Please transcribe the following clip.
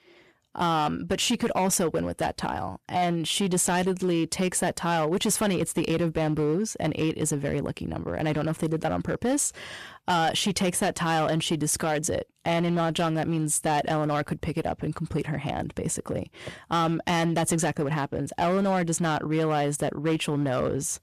Um, but she could also win with that tile. And she decidedly takes that tile, which is funny. It's the Eight of Bamboos, and eight is a very lucky number. And I don't know if they did that on purpose. Uh, she takes that tile and she discards it. And in Mahjong, that means that Eleanor could pick it up and complete her hand, basically. Um, and that's exactly what happens. Eleanor does not realize that Rachel knows